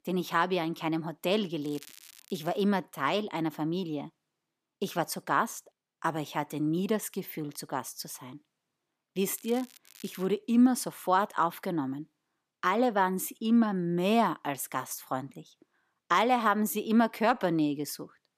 denn ich habe ja in keinem Hotel gelebt, ich war immer Teil einer Familie. Ich war zu Gast, aber ich hatte nie das Gefühl zu Gast zu sein. Wisst ihr, ich wurde immer sofort aufgenommen. Alle waren sie immer mehr als gastfreundlich. Alle haben sie immer Körpernähe gesucht.